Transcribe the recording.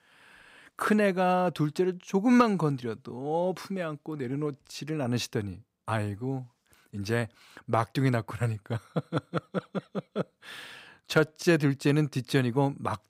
큰애가 둘째를 조금만 건드려도 품에 안고 내려놓지를 않으시더니 아이고, 이제 막둥이 낳고 나니까. 첫째, 둘째는 뒷전이고